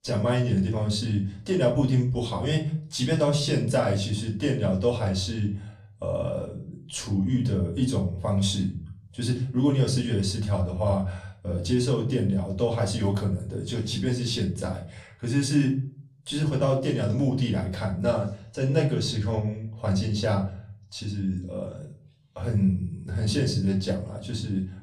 讲慢一点的地方是，电疗不一定不好，因为即便到现在，其实电疗都还是呃处于的一种方式。就是如果你有视觉失调的话，呃，接受电疗都还是有可能的。就即便是现在，可是是就是回到电疗的目的来看，那在那个时空环境下，其实呃。很很现实的讲啦，就是